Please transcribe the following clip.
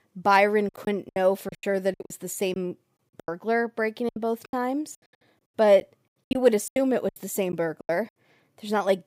Byron couldn't know for sure that it was the same burglar breaking in both times. But you would assume it was the same burglar. There's not like